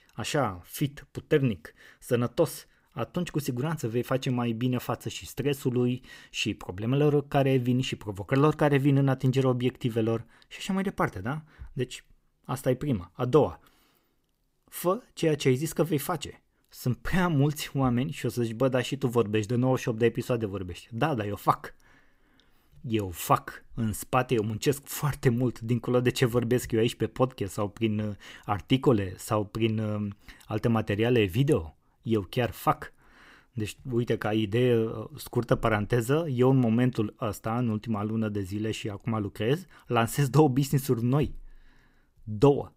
așa, fit, puternic, sănătos, atunci cu siguranță vei face mai bine față și stresului, și problemelor care vin, și provocărilor care vin în atingerea obiectivelor, și așa mai departe, da? Deci, Asta e prima. A doua. Fă ceea ce ai zis că vei face. Sunt prea mulți oameni și o să zici, bă, dar și tu vorbești, de 98 de episoade vorbești. Da, dar eu fac. Eu fac în spate, eu muncesc foarte mult dincolo de ce vorbesc eu aici pe podcast sau prin articole sau prin alte materiale video. Eu chiar fac. Deci, uite, ca idee scurtă paranteză, eu în momentul ăsta, în ultima lună de zile și acum lucrez, lansez două business-uri noi două,